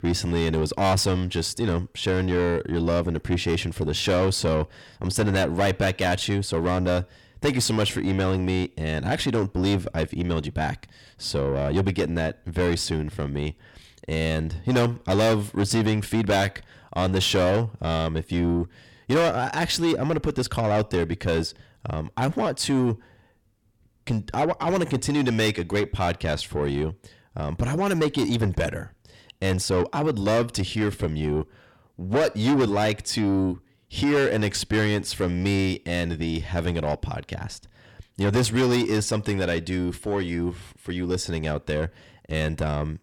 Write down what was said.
recently and it was awesome just you know sharing your your love and appreciation for the show so i'm sending that right back at you so rhonda thank you so much for emailing me and i actually don't believe i've emailed you back so uh, you'll be getting that very soon from me and you know i love receiving feedback on the show um, if you you know I actually i'm going to put this call out there because um, i want to con- I w- i want to continue to make a great podcast for you um, but i want to make it even better and so i would love to hear from you what you would like to hear and experience from me and the having it all podcast you know this really is something that i do for you for you listening out there and um,